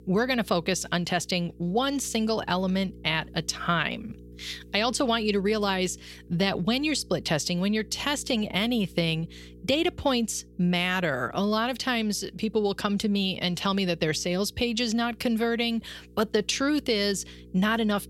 we're going to focus on testing one single element at a time. I also want you to realize that when you're split testing, when you're testing anything, data points matter. A lot of times people will come to me and tell me that their sales page is not converting, but the truth is, not enough